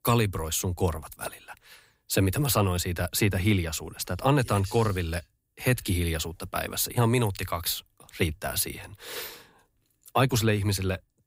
kalibroi sun korvat välillä. Se, mitä mä sanoin siitä, siitä hiljaisuudesta, että annetaan yes. korville hetki hiljaisuutta päivässä. Ihan minuutti kaksi riittää siihen. Aikuisille ihmisille